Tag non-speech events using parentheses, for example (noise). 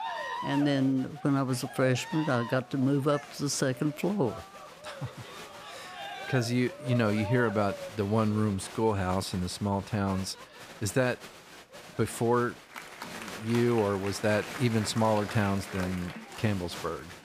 and then when i was a freshman i got to move up to the second floor because (laughs) you, you know you hear about the one-room schoolhouse in the small towns is that before you or was that even smaller towns than campbell'sburg